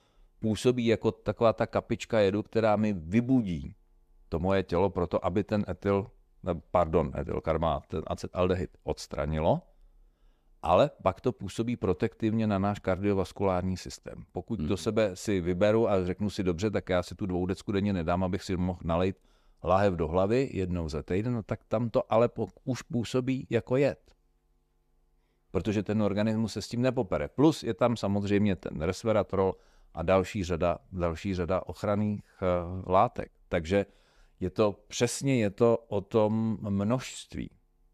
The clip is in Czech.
působí jako taková ta kapička jedu, která mi vybudí to moje tělo, proto aby ten etyl, pardon, etylkarma, ten acetaldehyd odstranilo, ale pak to působí protektivně na náš kardiovaskulární systém. Pokud do hmm. sebe si vyberu a řeknu si dobře, tak já si tu dvoudecku denně nedám, abych si mohl nalejt lahev do hlavy jednou za týden, no tak tam to ale po, už působí jako jed, protože ten organismus se s tím nepopere. Plus je tam samozřejmě ten resveratrol, a další řada, další řada ochranných látek. Takže je to, přesně je to o tom množství.